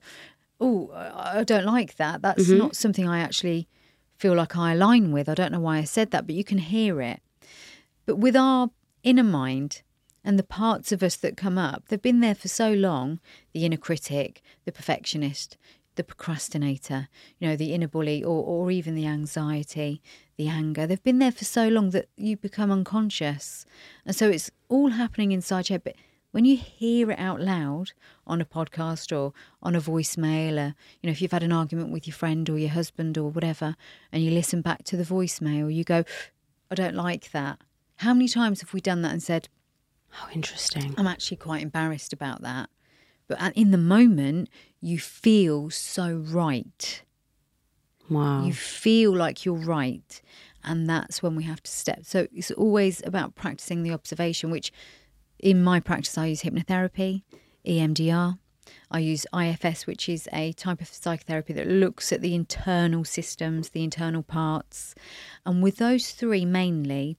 oh, I, I don't like that. That's mm-hmm. not something I actually feel like I align with. I don't know why I said that, but you can hear it. But with our inner mind and the parts of us that come up they've been there for so long the inner critic the perfectionist the procrastinator you know the inner bully or, or even the anxiety the anger they've been there for so long that you become unconscious and so it's all happening inside you but when you hear it out loud on a podcast or on a voicemail or you know if you've had an argument with your friend or your husband or whatever and you listen back to the voicemail you go i don't like that how many times have we done that and said how interesting i'm actually quite embarrassed about that but in the moment you feel so right wow you feel like you're right and that's when we have to step so it's always about practicing the observation which in my practice i use hypnotherapy emdr i use ifs which is a type of psychotherapy that looks at the internal systems the internal parts and with those three mainly